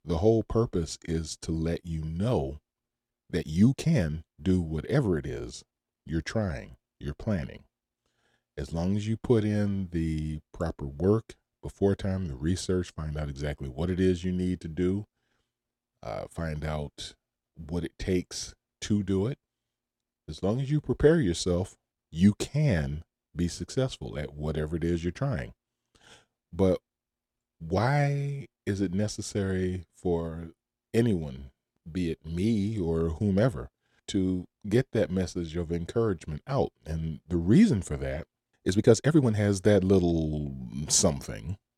The whole purpose is to let you know that you can do whatever it is you're trying, you're planning. As long as you put in the proper work before time, the research, find out exactly what it is you need to do, uh, find out. What it takes to do it, as long as you prepare yourself, you can be successful at whatever it is you're trying. But why is it necessary for anyone, be it me or whomever, to get that message of encouragement out? And the reason for that is because everyone has that little something